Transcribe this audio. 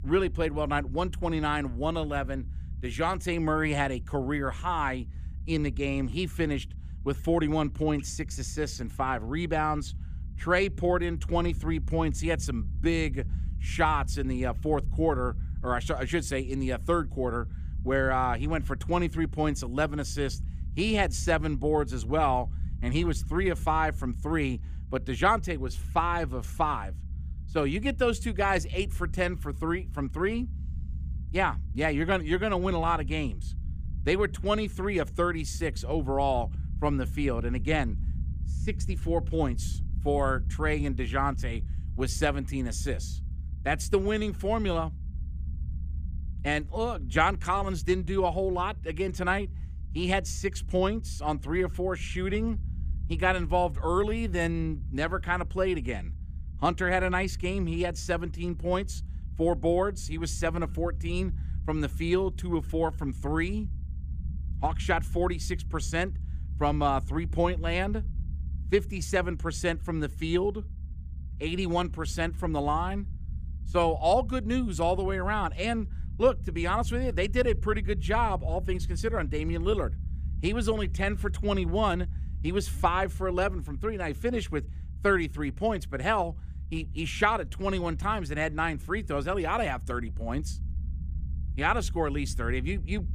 really played well tonight 129 111 DeJounte murray had a career high in the game he finished with 41 points, six assists, and five rebounds, Trey poured in 23 points. He had some big shots in the uh, fourth quarter, or I should say, in the uh, third quarter, where uh, he went for 23 points, 11 assists. He had seven boards as well, and he was three of five from three. But Dejounte was five of five. So you get those two guys, eight for ten for three from three. Yeah, yeah, you're gonna you're gonna win a lot of games. They were 23 of 36 overall. From the field. And again, 64 points for Trey and DeJounte with 17 assists. That's the winning formula. And look, John Collins didn't do a whole lot again tonight. He had six points on three or four shooting. He got involved early, then never kind of played again. Hunter had a nice game. He had 17 points, four boards. He was seven of 14 from the field, two of four from three. Hawk shot 46%. From uh, three point land, 57% from the field, 81% from the line. So, all good news all the way around. And look, to be honest with you, they did a pretty good job, all things considered, on Damian Lillard. He was only 10 for 21. He was 5 for 11 from three. and he finished with 33 points, but hell, he, he shot it 21 times and had nine free throws. Hell, he ought to have 30 points. He ought to score at least 30. If you, you